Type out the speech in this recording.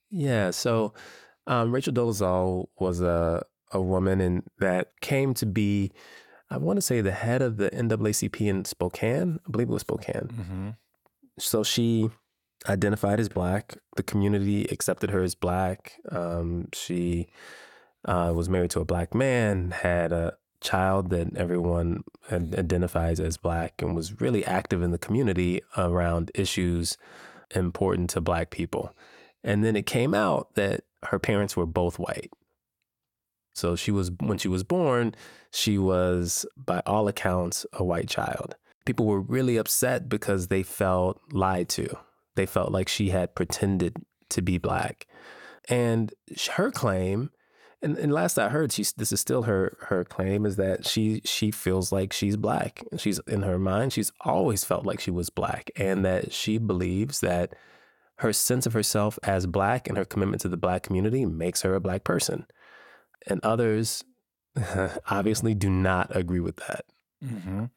Yeah, so um, Rachel Dolezal was a a woman, in, that came to be, I want to say, the head of the NAACP in Spokane. I believe it was Spokane. Mm-hmm. So she identified as black. The community accepted her as black. Um, she uh, was married to a black man. Had a Child that everyone identifies as black and was really active in the community around issues important to black people. And then it came out that her parents were both white. So she was, when she was born, she was, by all accounts, a white child. People were really upset because they felt lied to. They felt like she had pretended to be black. And her claim. And last I heard, she's, This is still her her claim is that she she feels like she's black. She's in her mind. She's always felt like she was black, and that she believes that her sense of herself as black and her commitment to the black community makes her a black person. And others mm-hmm. obviously do not agree with that.